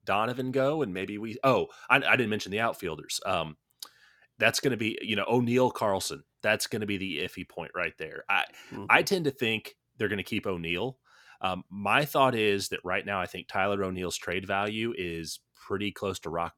Donovan go and maybe we, Oh, I, I didn't mention the outfielders. Um, that's going to be, you know, O'Neill Carlson, that's going to be the iffy point right there. I, mm-hmm. I tend to think they're going to keep O'Neill. Um, my thought is that right now, I think Tyler O'Neill's trade value is Pretty close to rock